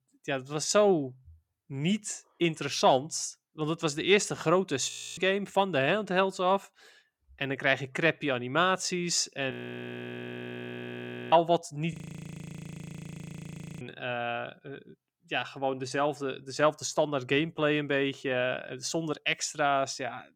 Ja, dat was zo niet interessant. Want het was de eerste grote Switch game van de handhelds af. En dan krijg je crappy animaties. En verhaal wat niet En uh, uh, ja, gewoon dezelfde, dezelfde standaard gameplay een beetje. Zonder extra's, ja...